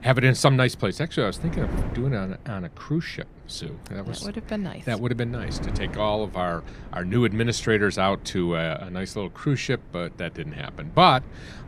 have it in some nice place. Actually, I was thinking of doing it on, on a cruise ship, Sue. That, was, that would have been nice. That would have been nice to take all of our, our new administrators out to a, a nice little cruise ship. But that didn't happen. But